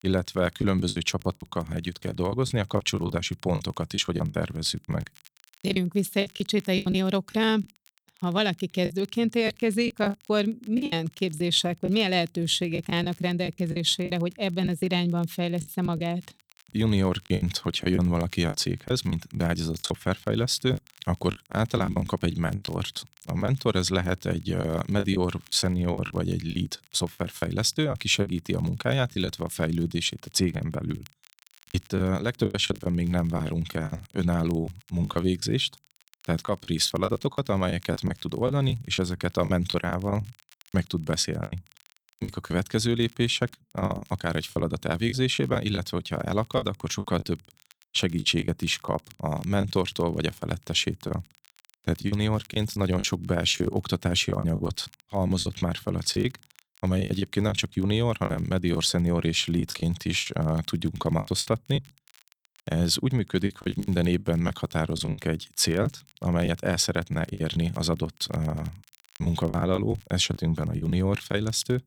illetve különböző csapatokkal ha együtt kell dolgozni, a kapcsolódási pontokat is hogyan tervezzük meg. Térjünk vissza egy kicsit a juniorokra. Ha valaki kezdőként érkezik, akkor milyen képzések, vagy milyen lehetőségek állnak rendelkezésére, hogy ebben az irányban fejlessze magát? Juniorként, hogyha jön valaki a céghez, mint beágyazott szoftverfejlesztő, akkor általában kap egy mentort. A mentor ez lehet egy medior, senior vagy egy lead szoftverfejlesztő, aki segíti a munkáját, illetve a fejlődését a cégen belül. Itt legtöbb esetben még nem várunk el önálló munkavégzést, tehát kap rész feladatokat, amelyeket meg tud oldani, és ezeket a mentorával meg tud beszélni. Mik a következő lépések a, akár egy feladat elvégzésében, illetve hogyha elakad, akkor sokkal több segítséget is kap a mentortól vagy a felettesétől. Tehát juniorként nagyon sok belső oktatási anyagot halmozott már fel a cég, amely egyébként nem csak junior, hanem medior, senior és leadként is uh, tudjunk kamatoztatni. Ez úgy működik, hogy minden évben meghatározunk egy célt, amelyet el szeretne érni az adott uh, munkavállaló, esetünkben a junior fejlesztő,